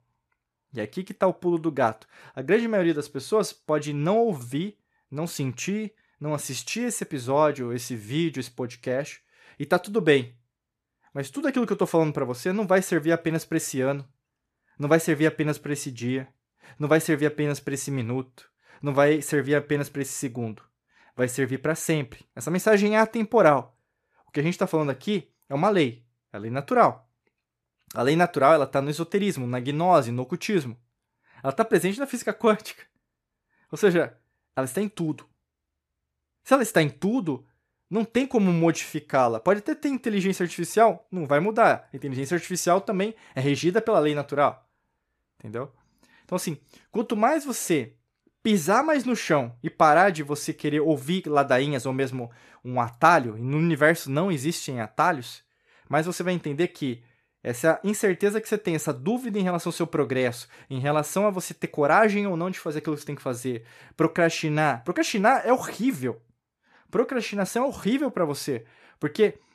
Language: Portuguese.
E é aqui que está o pulo do gato. A grande maioria das pessoas pode não ouvir, não sentir, não assistir esse episódio, esse vídeo, esse podcast, e está tudo bem. Mas tudo aquilo que eu estou falando para você não vai servir apenas para esse ano. Não vai servir apenas para esse dia, não vai servir apenas para esse minuto, não vai servir apenas para esse segundo. Vai servir para sempre. Essa mensagem é atemporal. O que a gente está falando aqui é uma lei, é a lei natural. A lei natural está no esoterismo, na gnose, no ocultismo. Ela está presente na física quântica. Ou seja, ela está em tudo. Se ela está em tudo, não tem como modificá-la. Pode até ter inteligência artificial, não vai mudar. A inteligência artificial também é regida pela lei natural entendeu? Então assim, quanto mais você pisar mais no chão e parar de você querer ouvir ladainhas ou mesmo um atalho, e no universo não existem atalhos, mas você vai entender que essa incerteza que você tem, essa dúvida em relação ao seu progresso, em relação a você ter coragem ou não de fazer aquilo que você tem que fazer, procrastinar. Procrastinar é horrível. Procrastinação é horrível para você, porque